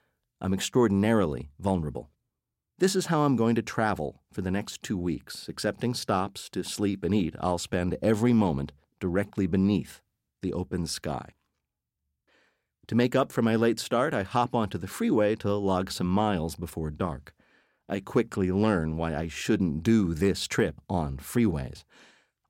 I'm extraordinarily vulnerable. This is how I'm going to travel for the next two weeks, accepting stops to sleep and eat. I'll spend every moment directly beneath the open sky. To make up for my late start, I hop onto the freeway to log some miles before dark. I quickly learn why I shouldn't do this trip on freeways.